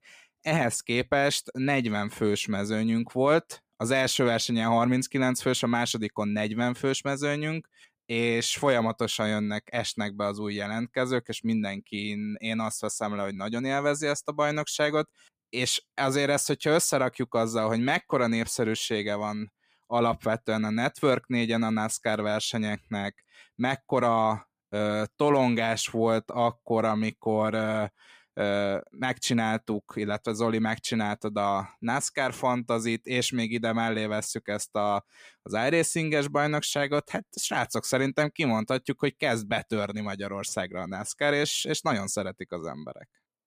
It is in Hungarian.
ehhez képest 40 fős mezőnyünk volt, az első versenyen 39 fős, a másodikon 40 fős mezőnyünk. És folyamatosan jönnek, esnek be az új jelentkezők, és mindenki, én azt veszem le, hogy nagyon élvezi ezt a bajnokságot. És azért ezt, hogyha összerakjuk azzal, hogy mekkora népszerűsége van alapvetően a Network négyen a NASCAR versenyeknek, mekkora uh, tolongás volt akkor, amikor. Uh, megcsináltuk, illetve Zoli megcsináltad a NASCAR fantazit, és még ide mellé vesszük ezt a, az iracing bajnokságot, hát srácok szerintem kimondhatjuk, hogy kezd betörni Magyarországra a NASCAR, és, és nagyon szeretik az emberek.